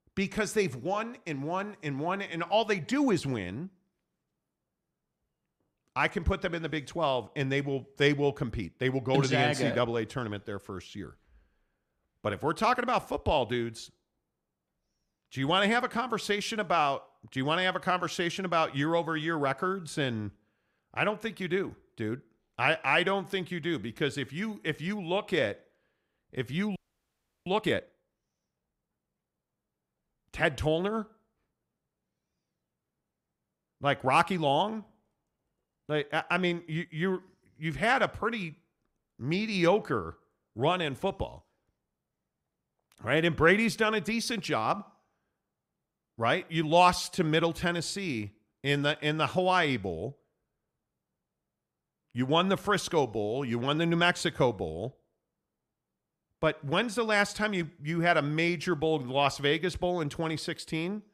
because they've won and won and won, and all they do is win, I can put them in the Big Twelve and they will they will compete. They will go Gonzaga. to the NCAA tournament their first year. But if we're talking about football dudes, do you want to have a conversation about Do you want to have a conversation about year over year records? And I don't think you do, dude. I, I don't think you do because if you if you look at, if you look at Ted Tollner, like Rocky Long, like I mean you you you've had a pretty mediocre run in football, right? And Brady's done a decent job. Right? You lost to Middle Tennessee in the in the Hawaii Bowl. You won the Frisco Bowl. You won the New Mexico Bowl. But when's the last time you, you had a major bowl, in the Las Vegas bowl in twenty sixteen